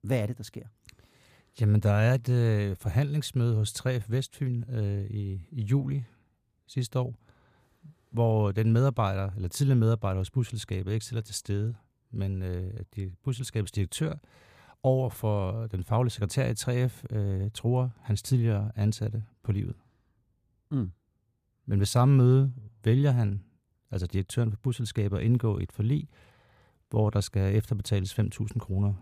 Hvad er det, der sker? Jamen, der er et øh, forhandlingsmøde hos 3F Vestfyn øh, i, i juli sidste år hvor den medarbejder, eller tidligere medarbejder hos busselskabet, ikke selv til stede, men de, øh, busselskabets direktør over for den faglige sekretær i 3F, øh, tror hans tidligere ansatte på livet. Mm. Men ved samme møde vælger han, altså direktøren for busselskabet, at indgå et forlig, hvor der skal efterbetales 5.000 kroner